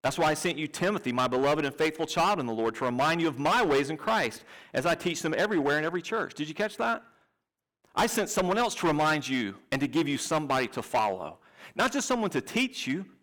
That's why I sent you Timothy, my beloved and faithful child in the Lord, to remind you of my ways in Christ, as I teach them everywhere in every church. Did you catch that? I sent someone else to remind you and to give you somebody to follow. Not just someone to teach you,